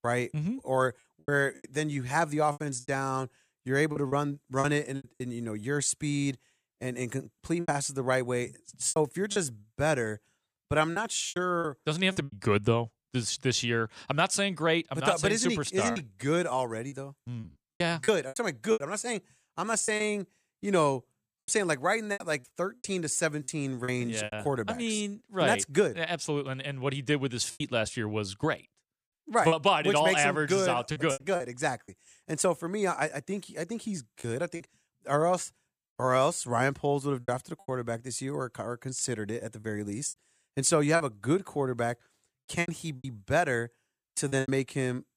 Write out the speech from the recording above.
Right, mm-hmm. or where it, then you have the offense down, you're able to run run it in it in you know your speed and, and complete passes the right way. So if you're just better, but I'm not sure. Doesn't he have to be good though this this year? I'm not saying great. I'm but, not but saying isn't superstar. He, isn't he good already though? Mm. Yeah, good. I'm talking about good. I'm not saying I'm not saying you know I'm saying like right in that like 13 to 17 range yeah. of quarterbacks. I mean, right. And that's good. Yeah, absolutely. And, and what he did with his feet last year was great. Right, but but Which it all makes averages good. out to good. It's a good, exactly. And so for me, I, I, think he, I think he's good. I think or else or else Ryan Poles would have drafted a quarterback this year or, or considered it at the very least. And so you have a good quarterback. Can he be better to then make him?